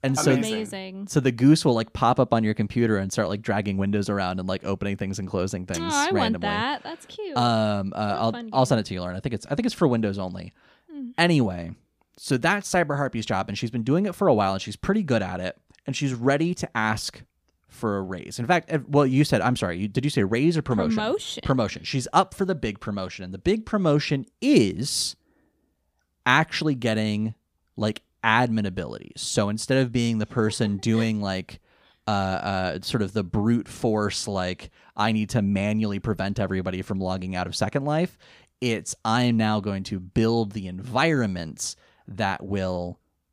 so Amazing. Th- so the goose will like pop up on your computer and start like dragging windows around and like opening things and closing things. Oh, I randomly. Want that. That's cute. Um, uh, that's I'll I'll send game. it to you, Lauren. I think it's I think it's for Windows only. Mm. Anyway, so that's Cyber Harpy's job, and she's been doing it for a while, and she's pretty good at it. And she's ready to ask for a raise. In fact, well, you said, I'm sorry, you, did you say raise or promotion? promotion? Promotion. She's up for the big promotion. And the big promotion is actually getting like admin abilities. So instead of being the person doing like uh, uh, sort of the brute force, like I need to manually prevent everybody from logging out of Second Life, it's I am now going to build the environments that will.